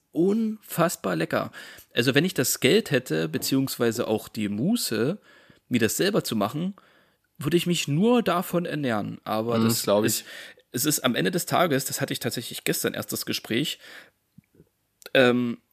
unfassbar lecker. Also, wenn ich das Geld hätte, beziehungsweise auch die Muße, mir das selber zu machen, würde ich mich nur davon ernähren. Aber mhm, das glaube ich. Es ist am Ende des Tages, das hatte ich tatsächlich gestern erst das Gespräch. Ähm,